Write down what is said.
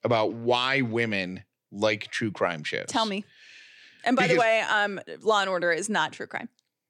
about why women like true crime shows. Tell me. And by because, the way, um Law and Order is not true crime.